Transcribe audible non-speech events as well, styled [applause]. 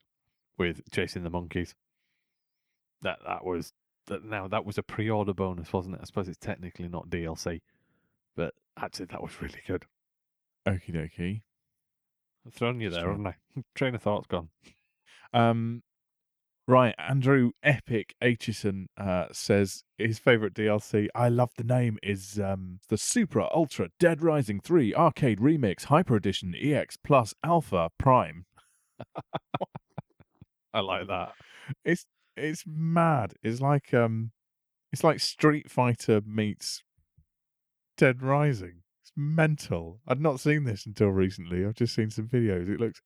with chasing the monkeys, that that was. Now, that was a pre order bonus, wasn't it? I suppose it's technically not DLC, but actually, that was really good. Okie dokie. I've thrown you Just there, try- haven't I? [laughs] Train of thoughts gone. Um, right. Andrew Epic Aitchison uh, says his favorite DLC, I love the name, is um, the Super Ultra Dead Rising 3 Arcade Remix Hyper Edition EX Plus Alpha Prime. [laughs] I like that. It's. It's mad. It's like um it's like Street Fighter meets Dead Rising. It's mental. I'd not seen this until recently. I've just seen some videos. It looks